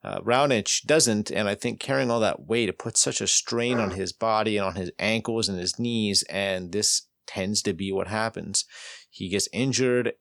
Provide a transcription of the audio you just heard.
Uh, Raonic doesn't, and I think carrying all that weight it puts such a strain on his body and on his ankles and his knees, and this tends to be what happens he gets injured